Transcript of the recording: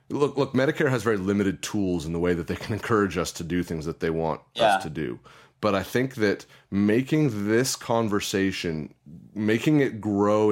look, look Medicare has very limited tools in the way that they can encourage us to do things that they want yeah. us to do. But I think that making this conversation, making it grow